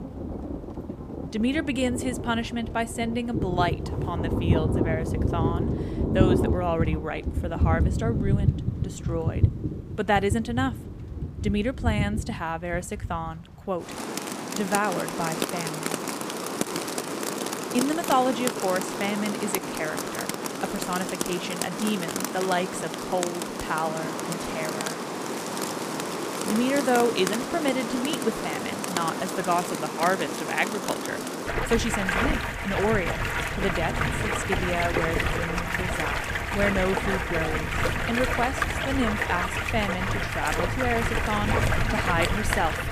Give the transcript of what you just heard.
Demeter begins his punishment by sending a blight upon the fields of Erisichthon. Those that were already ripe for the harvest are ruined, destroyed. But that isn't enough. Demeter plans to have Erisichthon, quote, devoured by famine. In the mythology, of course, famine is a character, a personification, a demon, the likes of cold, pallor, and terror. Demeter, though, isn't permitted to meet with famine, not as the gods of the harvest, of agriculture. So she sends a nymph, an oread, to the depths of Scythia where the demons reside, where no food grows and requests the nymph ask famine to travel to erisichthon to hide herself